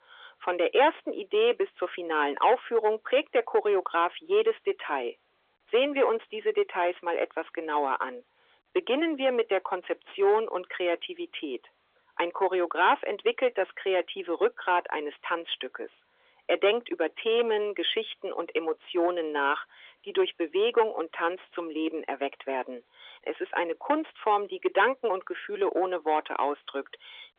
Von der ersten Idee bis zur finalen Aufführung prägt der Choreograf jedes Detail. Sehen wir uns diese Details mal etwas genauer an. Beginnen wir mit der Konzeption und Kreativität. Ein Choreograf entwickelt das kreative Rückgrat eines Tanzstückes. Er denkt über Themen, Geschichten und Emotionen nach, die durch Bewegung und Tanz zum Leben erweckt werden. Es ist eine Kunstform, die Gedanken und Gefühle ohne Worte ausdrückt.